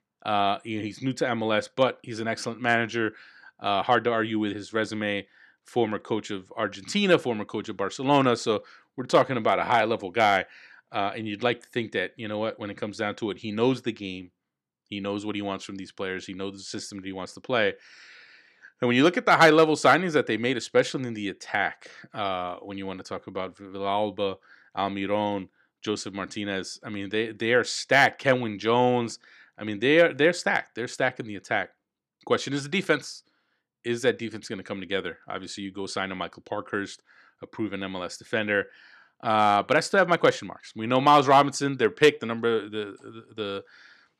uh, he's new to MLS, but he's an excellent manager. Uh, Hard to argue with his resume. Former coach of Argentina, former coach of Barcelona. So we're talking about a high level guy. uh, And you'd like to think that, you know what, when it comes down to it, he knows the game. He knows what he wants from these players. He knows the system that he wants to play. And when you look at the high-level signings that they made, especially in the attack, uh, when you want to talk about Villalba, Almirón, Joseph Martinez, I mean, they they are stacked. Kenwin Jones, I mean, they are they're stacked. They're stacking the attack. Question is the defense. Is that defense going to come together? Obviously, you go sign a Michael Parkhurst, a proven MLS defender. Uh, but I still have my question marks. We know Miles Robinson, their pick, the number, the the. the